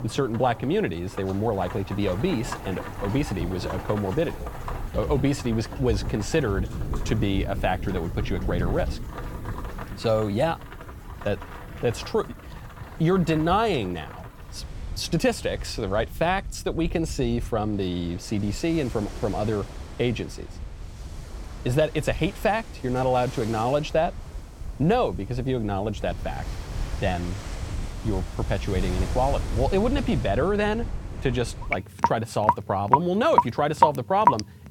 in certain black communities, they were more likely to be obese and obesity was a comorbidity. O- obesity was, was considered to be a factor that would put you at greater risk. So yeah, that, that's true. You're denying now, Statistics, the right facts that we can see from the CDC and from, from other agencies. Is that it's a hate fact? You're not allowed to acknowledge that? No, because if you acknowledge that fact, then you're perpetuating inequality. Well, it, wouldn't it be better then? to just like try to solve the problem well no if you try to solve the problem